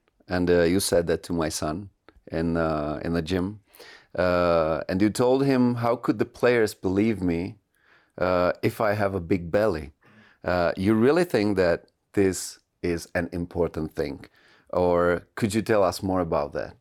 And uh, you said that to my son. In, uh, in the gym uh, and you told him how could the players believe me uh, if i have a big belly uh, you really think that this is an important thing or could you tell us more about that